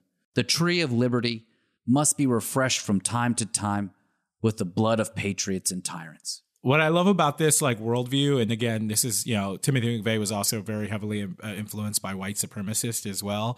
the tree of liberty must be refreshed from time to time with the blood of patriots and tyrants. What I love about this like worldview, and again, this is you know, Timothy McVeigh was also very heavily influenced by white supremacists as well,